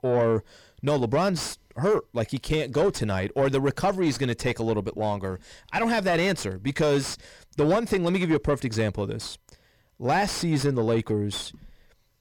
or no lebron's hurt like he can't go tonight or the recovery is going to take a little bit longer i don't have that answer because the one thing let me give you a perfect example of this last season the lakers